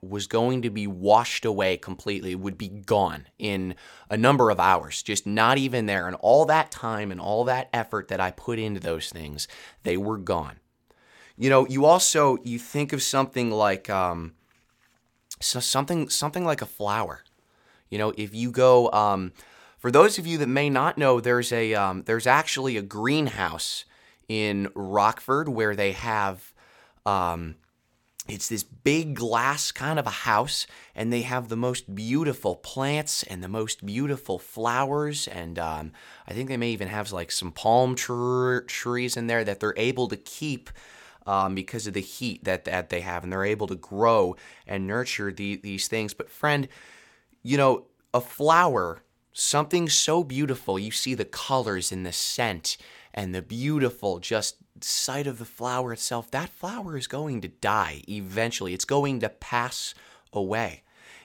was going to be washed away completely; would be gone in a number of hours, just not even there. And all that time and all that effort that I put into those things, they were gone. You know, you also you think of something like um, so something something like a flower. You know, if you go, um, for those of you that may not know, there's a um, there's actually a greenhouse in Rockford where they have um it's this big glass kind of a house and they have the most beautiful plants and the most beautiful flowers and um i think they may even have like some palm tr- trees in there that they're able to keep um because of the heat that that they have and they're able to grow and nurture the, these things but friend you know a flower something so beautiful you see the colors and the scent and the beautiful, just sight of the flower itself—that flower is going to die eventually. It's going to pass away.